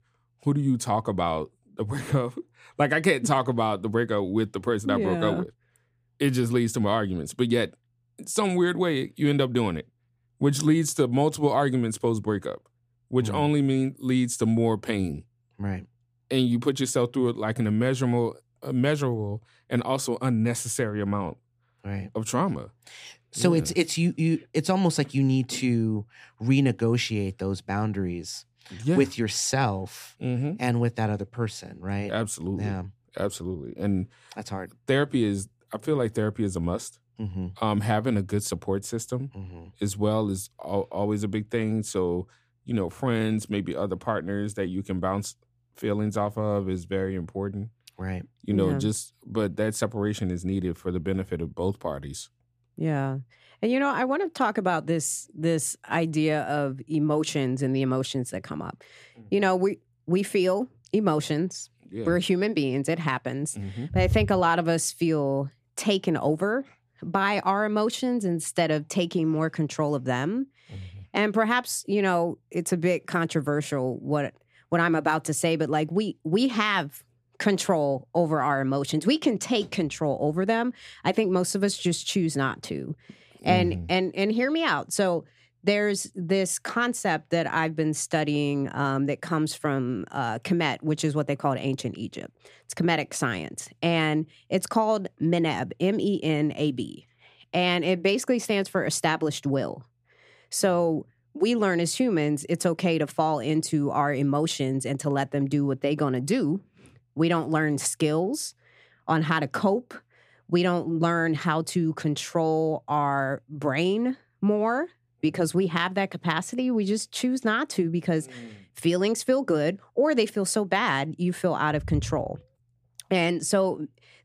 who do you talk about the breakup like i can't talk about the breakup with the person yeah. i broke up with it just leads to more arguments but yet some weird way you end up doing it which leads to multiple arguments post-breakup which right. only mean leads to more pain right and you put yourself through it like an immeasurable, immeasurable and also unnecessary amount right. of trauma so yeah. it's it's you you it's almost like you need to renegotiate those boundaries yeah. with yourself mm-hmm. and with that other person, right? Absolutely, yeah. absolutely. And that's hard. Therapy is. I feel like therapy is a must. Mm-hmm. Um, having a good support system, mm-hmm. as well, is al- always a big thing. So you know, friends, maybe other partners that you can bounce feelings off of is very important, right? You know, yeah. just but that separation is needed for the benefit of both parties. Yeah. And you know, I wanna talk about this this idea of emotions and the emotions that come up. Mm-hmm. You know, we we feel emotions. Yeah. We're human beings, it happens. Mm-hmm. But I think a lot of us feel taken over by our emotions instead of taking more control of them. Mm-hmm. And perhaps, you know, it's a bit controversial what what I'm about to say, but like we we have control over our emotions we can take control over them i think most of us just choose not to and mm-hmm. and and hear me out so there's this concept that i've been studying um, that comes from uh, kemet which is what they called ancient egypt it's Kemetic science and it's called meneb m-e-n-a-b and it basically stands for established will so we learn as humans it's okay to fall into our emotions and to let them do what they're going to do we don't learn skills on how to cope. We don't learn how to control our brain more because we have that capacity. We just choose not to because mm. feelings feel good or they feel so bad, you feel out of control. And so,